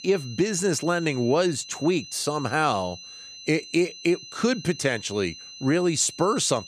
if business lending was tweaked somehow, it, it, it could potentially really spur